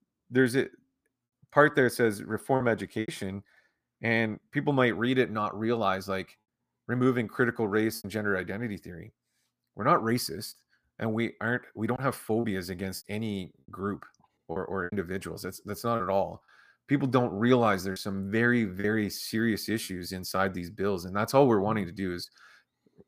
there's a part there that says reform education and people might read it and not realize like removing critical race and gender identity theory. We're not racist and we aren't we don't have phobias against any group or or individuals. that's that's not at all. People don't realize there's some very, very serious issues inside these bills and that's all we're wanting to do is,